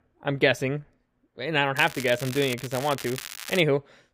I'm guessing, and I don't have to guess, I'm doing it because I want to. Anywho,